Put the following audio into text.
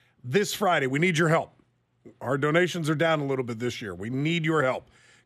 this Friday. We need your help. Our donations are down a little bit this year. We need your help.